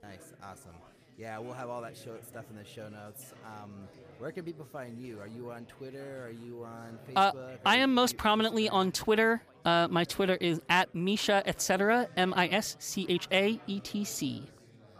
Nice. Awesome. Yeah, we'll have all that show stuff in the show notes. Um, where can people find you? Are you on Twitter? Are you on Facebook? Uh, I am you, most prominently on Twitter. On Twitter. Uh, my Twitter is at Misha, MishaEtc, M I S C H A E T C.